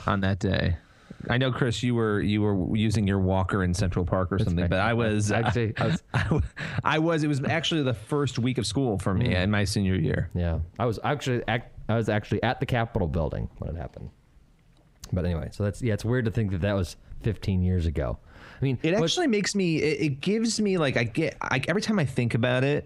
on that day. I know, Chris, you were you were using your walker in Central Park or that's something, crazy. but I was I, actually I was I was, I was it was actually the first week of school for me yeah. in my senior year. Yeah, I was actually I, I was actually at the Capitol building when it happened. But anyway, so that's yeah, it's weird to think that that was 15 years ago. I mean, it actually but, makes me it, it gives me like I get I every time I think about it